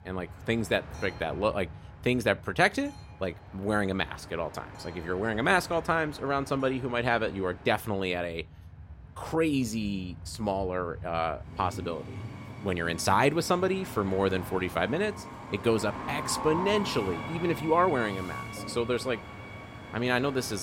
And, like, things that, like, that, lo- like, things that protect it like wearing a mask at all times. Like, if you're wearing a mask all times around somebody who might have it, you are definitely at a crazy smaller uh, possibility. When you're inside with somebody for more than 45 minutes, it goes up exponentially, even if you are wearing a mask. So there's like, I mean, I know this is